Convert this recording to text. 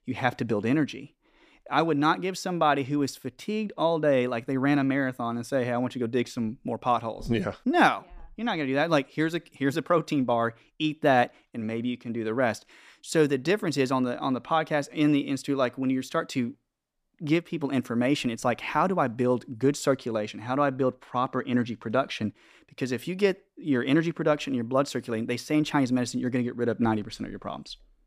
you have to build energy I would not give somebody who is fatigued all day, like they ran a marathon, and say, "Hey, I want you to go dig some more potholes." Yeah, no, yeah. you're not gonna do that. Like, here's a here's a protein bar. Eat that, and maybe you can do the rest. So the difference is on the on the podcast in the institute. Like when you start to give people information, it's like, how do I build good circulation? How do I build proper energy production? Because if you get your energy production, and your blood circulating, they say in Chinese medicine, you're gonna get rid of ninety percent of your problems.